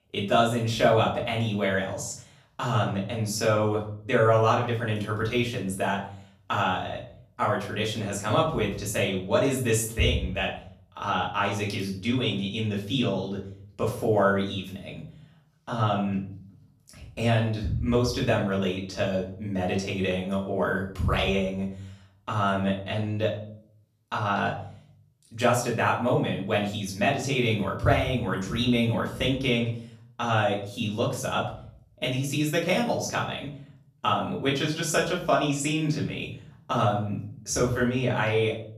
It doesn't show up anywhere else. Um, and so there are a lot of different interpretations that uh, our tradition has come up with to say, what is this thing that uh, Isaac is doing in the field before evening? Um, and most of them relate to meditating or praying. Um, and uh just at that moment when he's meditating or praying or dreaming or thinking uh he looks up and he sees the camels coming um which is just such a funny scene to me um so for me i